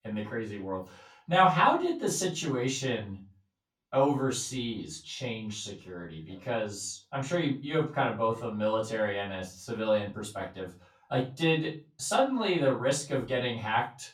in the crazy world now how did the situation overseas change security because i'm sure you, you have kind of both a military and a civilian perspective like did suddenly the risk of getting hacked